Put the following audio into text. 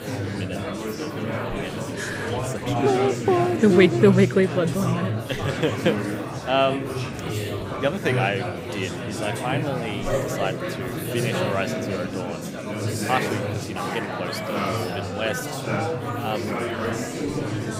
minute for the for the end of this little section. the week. The weekly Bloodborne minute. um, the other thing I did is I finally decided to finish Horizon Zero Dawn, partially because you know we're getting close to Forbidden West, um,